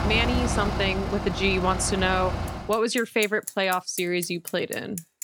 Manny something with a G wants to know what was your favorite playoff series you played in?